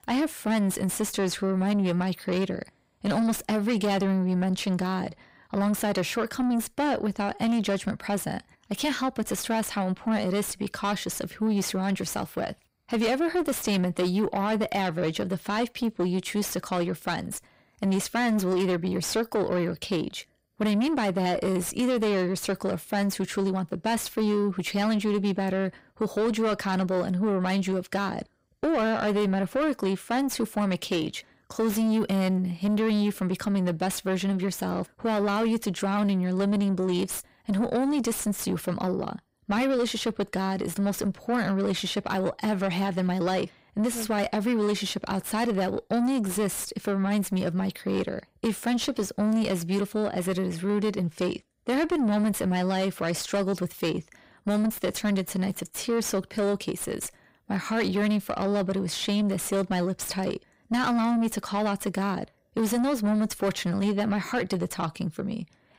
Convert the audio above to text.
I have friends and sisters who remind me of my Creator. In almost every gathering we mention God, alongside our shortcomings, but without any judgment present. I can't help but to stress how important it is to be cautious of who you surround yourself with. Have you ever heard the statement that you are the average of the five people you choose to call your friends? And these friends will either be your circle or your cage. What I mean by that is either they are your circle of friends who truly want the best for you, who challenge you to be better, who hold you accountable, and who remind you of God. Or are they metaphorically friends who form a cage, closing you in, hindering you from becoming the best version of yourself, who allow you to drown in your limiting beliefs, and who only distance you from Allah? My relationship with God is the most important relationship I will ever have in my life. And this is why every relationship outside of that will only exist if it reminds me of my Creator. A friendship is only as beautiful as it is rooted in faith. There have been moments in my life where I struggled with faith, moments that turned into nights of tear soaked pillowcases, my heart yearning for Allah, but it was shame that sealed my lips tight, not allowing me to call out to God. It was in those moments, fortunately, that my heart did the talking for me.